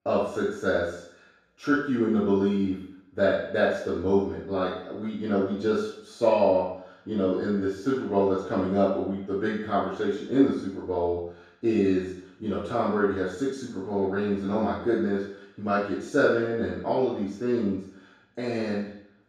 of success trick you into believe that that's the movement like we you know we just saw you know in this super bowl that's coming up but we the big conversation in the super bowl is you know tom brady has six super bowl rings and oh my goodness he might get seven and all of these things and